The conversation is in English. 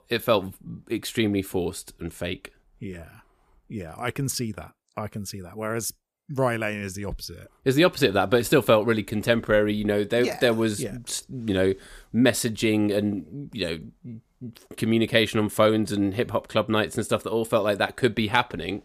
it felt extremely forced and fake. Yeah, yeah, I can see that. I can see that. Whereas. Rye Lane is the opposite. It's the opposite of that, but it still felt really contemporary. You know, there, yeah. there was, yeah. you know, messaging and, you know, communication on phones and hip hop club nights and stuff that all felt like that could be happening